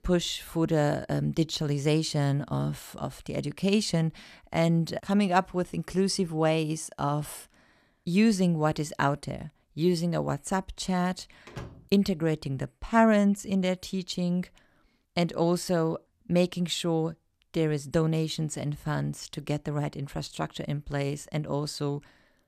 push for the um, digitalization of of the education and coming up with inclusive ways of using what is out there using a whatsapp chat integrating the parents in their teaching and also making sure there is donations and funds to get the right infrastructure in place and also